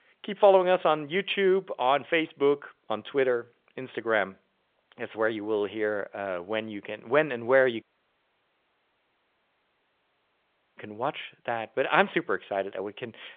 keep following us on YouTube, on Facebook, on Twitter, Instagram. That's where you will hear uh, when you can, when and where you can watch that. But I'm super excited that we can